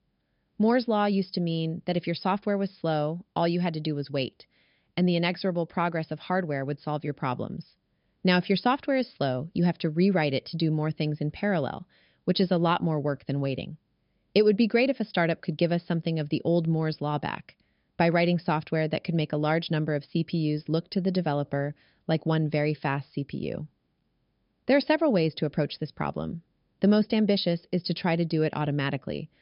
Moore's Law used to mean that if your software was slow, all you had to do was wait. And the inexorable progress of hardware would solve your problems. Now, if your software is slow, you have to rewrite it to do more things in parallel, which is a lot more work than waiting. It would be great if a startup could give us something of the old Moore's Law back by writing software that could make a large number of CPUs look to the developer like one very fast CPU. There are several ways to approach this problem. The most ambitious is to try to do it automatically,